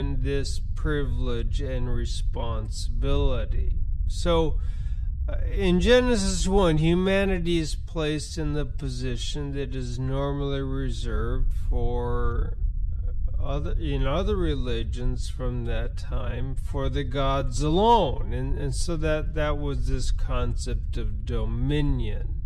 this privilege and responsibility. so uh, in genesis 1, humanity is placed in the position that is normally reserved for, other, in other religions from that time, for the gods alone. and, and so that, that was this concept of dominion